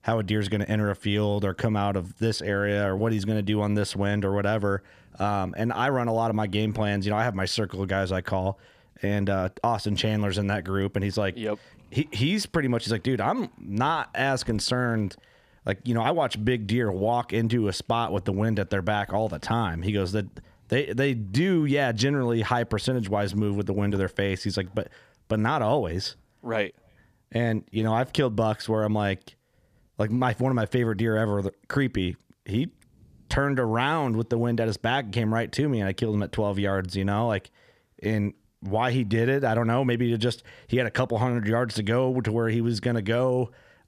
how a deer is going to enter a field or come out of this area or what he's going to do on this wind or whatever, um, and I run a lot of my game plans. You know, I have my circle of guys I call, and uh, Austin Chandler's in that group, and he's like, yep. he he's pretty much he's like, dude, I'm not as concerned. Like, you know, I watch big deer walk into a spot with the wind at their back all the time. He goes that they, they they do yeah generally high percentage wise move with the wind to their face. He's like, but but not always right. And you know, I've killed bucks where I'm like like my one of my favorite deer ever the, creepy he turned around with the wind at his back and came right to me and I killed him at 12 yards you know like in why he did it I don't know maybe he just he had a couple hundred yards to go to where he was going to go